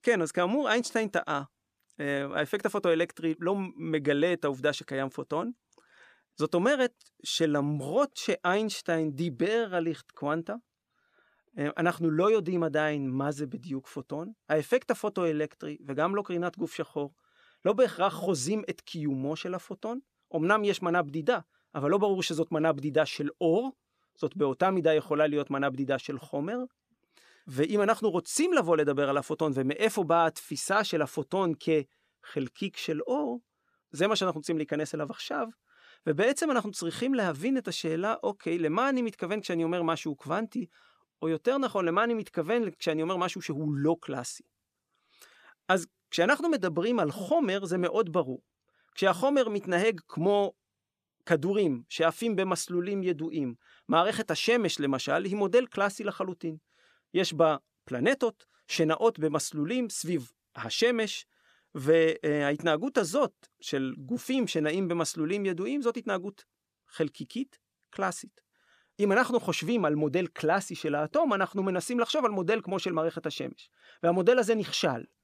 כן, אז כאמור, איינשטיין טעה. אה, האפקט הפוטואלקטרי לא מגלה את העובדה שקיים פוטון. זאת אומרת שלמרות שאיינשטיין דיבר על ליכט קוונטה, אה, אנחנו לא יודעים עדיין מה זה בדיוק פוטון. האפקט הפוטואלקטרי, וגם לא קרינת גוף שחור, לא בהכרח חוזים את קיומו של הפוטון. אמנם יש מנה בדידה, אבל לא ברור שזאת מנה בדידה של אור, זאת באותה מידה יכולה להיות מנה בדידה של חומר. ואם אנחנו רוצים לבוא לדבר על הפוטון ומאיפה באה התפיסה של הפוטון כחלקיק של אור, זה מה שאנחנו רוצים להיכנס אליו עכשיו. ובעצם אנחנו צריכים להבין את השאלה, אוקיי, למה אני מתכוון כשאני אומר משהו קוונטי, או יותר נכון, למה אני מתכוון כשאני אומר משהו שהוא לא קלאסי. אז... כשאנחנו מדברים על חומר זה מאוד ברור. כשהחומר מתנהג כמו כדורים שעפים במסלולים ידועים, מערכת השמש למשל היא מודל קלאסי לחלוטין. יש בה פלנטות שנעות במסלולים סביב השמש, וההתנהגות הזאת של גופים שנעים במסלולים ידועים זאת התנהגות חלקיקית קלאסית. אם אנחנו חושבים על מודל קלאסי של האטום, אנחנו מנסים לחשוב על מודל כמו של מערכת השמש, והמודל הזה נכשל.